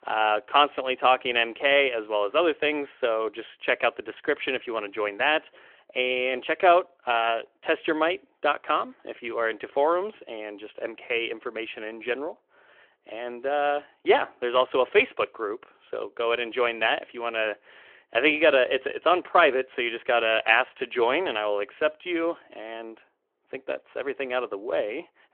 uh, constantly talking MK as well as other things, so just check out the description if you want to join that, and check out uh, testyourmight.com if you are into forums and just MK information in general, and uh, yeah, there's also a Facebook group, so go ahead and join that if you want to. I think you got to, it's, it's on private, so you just got to ask to join, and I will accept you, and I think that's everything out of the way